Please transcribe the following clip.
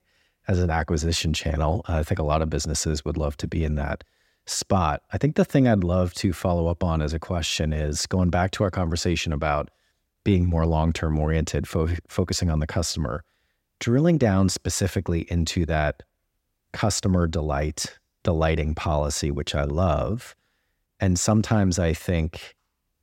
as an acquisition channel. I think a lot of businesses would love to be in that spot. I think the thing I'd love to follow up on as a question is going back to our conversation about being more long term oriented, focusing on the customer, drilling down specifically into that customer delight, delighting policy, which I love. And sometimes I think